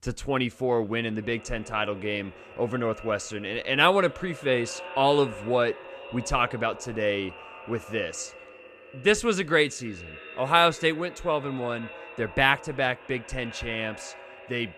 to 24 win in the Big Ten title game over Northwestern, and, and I want to preface all of what we talk about today with this: This was a great season. Ohio State went 12 one. They're back to back Big Ten champs. They